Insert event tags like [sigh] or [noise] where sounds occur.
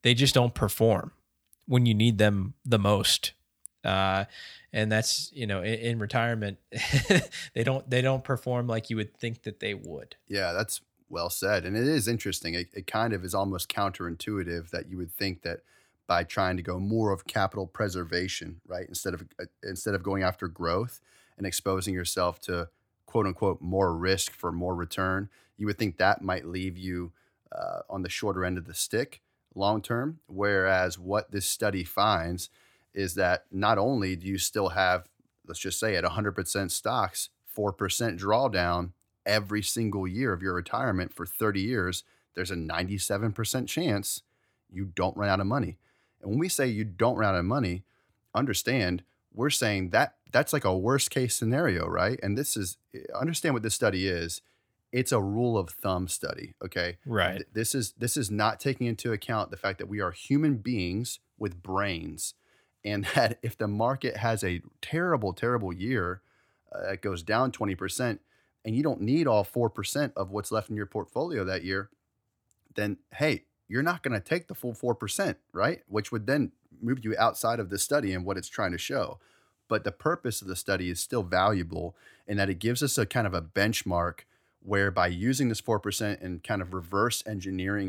they just don't perform. When you need them the most, uh, and that's you know in, in retirement, [laughs] they don't they don't perform like you would think that they would. Yeah, that's well said, and it is interesting. It, it kind of is almost counterintuitive that you would think that by trying to go more of capital preservation, right, instead of uh, instead of going after growth and exposing yourself to quote unquote more risk for more return, you would think that might leave you uh, on the shorter end of the stick. Long term. Whereas what this study finds is that not only do you still have, let's just say at 100% stocks, 4% drawdown every single year of your retirement for 30 years, there's a 97% chance you don't run out of money. And when we say you don't run out of money, understand we're saying that that's like a worst case scenario, right? And this is understand what this study is it's a rule of thumb study okay right this is this is not taking into account the fact that we are human beings with brains and that if the market has a terrible terrible year that uh, goes down 20% and you don't need all 4% of what's left in your portfolio that year then hey you're not going to take the full 4% right which would then move you outside of the study and what it's trying to show but the purpose of the study is still valuable in that it gives us a kind of a benchmark where by using this 4% and kind of reverse